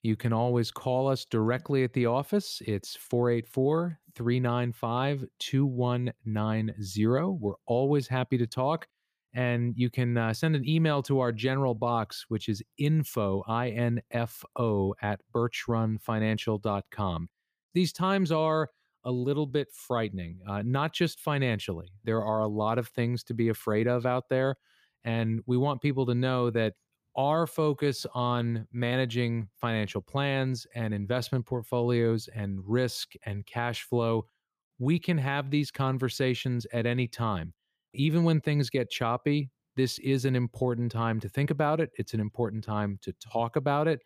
You can always call us directly at the office. It's 484 395 2190. We're always happy to talk. And you can uh, send an email to our general box, which is info, I N F O, at birchrunfinancial.com. These times are a little bit frightening, uh, not just financially. There are a lot of things to be afraid of out there. And we want people to know that our focus on managing financial plans and investment portfolios and risk and cash flow, we can have these conversations at any time. Even when things get choppy, this is an important time to think about it. It's an important time to talk about it.